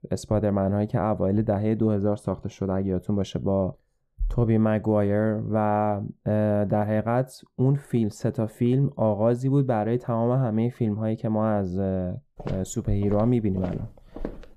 اسپایدرمن هایی که اوایل دهه 2000 ساخته شده اگه یادتون باشه با توبی مگوایر و در حقیقت اون فیلم سه تا فیلم آغازی بود برای تمام همه فیلم هایی که ما از سوپر هیرو میبینیم الان